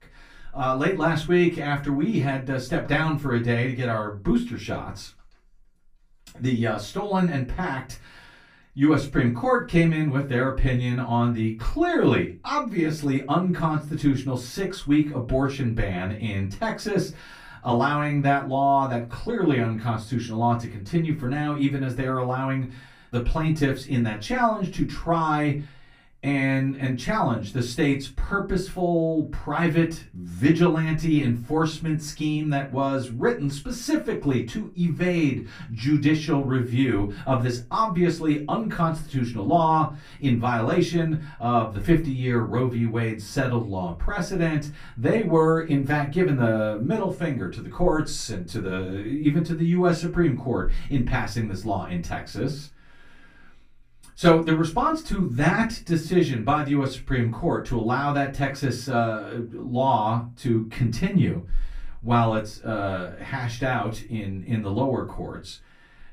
Uh, late last week, after we had uh, stepped down for a day to get our booster shots, the uh, stolen and packed US Supreme Court came in with their opinion on the clearly obviously unconstitutional 6-week abortion ban in Texas allowing that law that clearly unconstitutional law to continue for now even as they are allowing the plaintiffs in that challenge to try and, and challenge the state's purposeful private vigilante enforcement scheme that was written specifically to evade judicial review of this obviously unconstitutional law in violation of the 50 year Roe v. Wade settled law precedent. They were, in fact, given the middle finger to the courts and to the, even to the U.S. Supreme Court in passing this law in Texas. So, the response to that decision by the U.S. Supreme Court to allow that Texas uh, law to continue while it's uh, hashed out in, in the lower courts,